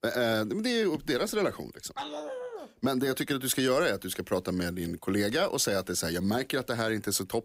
det. Äh, det är upp deras relation. Liksom. Men det jag tycker att du ska göra är att du ska prata med din kollega och säga att det är så här, jag märker att det här inte är så